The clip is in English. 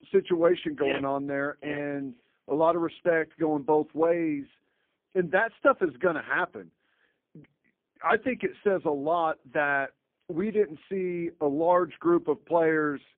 situation going yeah. on there and yeah. a lot of respect going both ways. And that stuff is gonna happen. I think it says a lot that we didn't see a large group of players